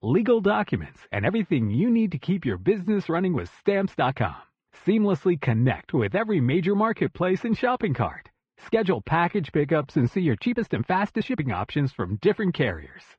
legal documents, and everything you need to keep your business running with Stamps.com seamlessly connect with every major marketplace and shopping cart. Schedule package pickups and see your cheapest and fastest shipping options from different carriers